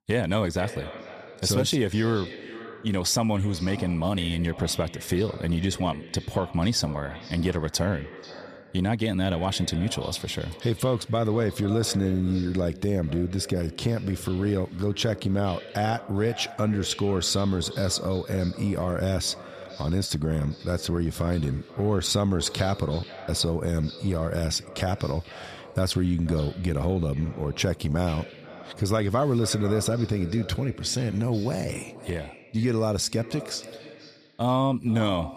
yeah no exactly so especially if you're you know, someone who's making money in your prospective field and you just want to park money somewhere and get a return. You're not getting that at Washington Mutual, that's for sure. Hey, folks, by the way, if you're listening and you're like, damn, dude, this guy can't be for real, go check him out at rich underscore summers, S O M E R S on Instagram. That's where you find him. Or summers capital, S O M E R S capital. That's where you can go get a hold of him or check him out. Cause like if I were listening to this, I'd be thinking, dude, 20%, no way. Yeah do you get a lot of skeptics? Um, no,